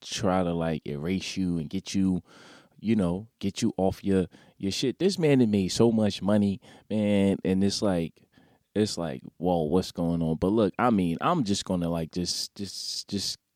try to like erase you and get you. You know, get you off your your shit. This man me made so much money, man, and it's like, it's like, well, what's going on? But look, I mean, I'm just gonna like just just just